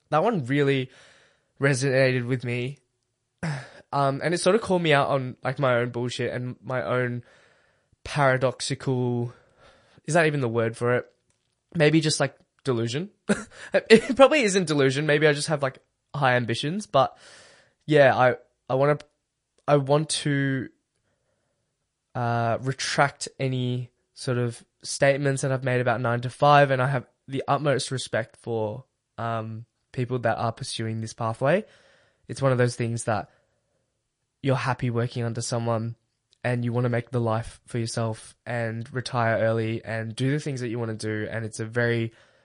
that one really resonated with me, um, and it sort of called me out on like my own bullshit and my own paradoxical is that even the word for it maybe just like delusion it probably isn't delusion maybe i just have like high ambitions but yeah i i want to i want to uh, retract any sort of statements that i've made about nine to five and i have the utmost respect for um people that are pursuing this pathway it's one of those things that you're happy working under someone and you want to make the life for yourself and retire early and do the things that you want to do and it's a very